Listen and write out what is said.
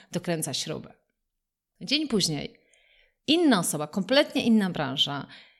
dokręca śruby. Dzień później. Inna osoba, kompletnie inna branża,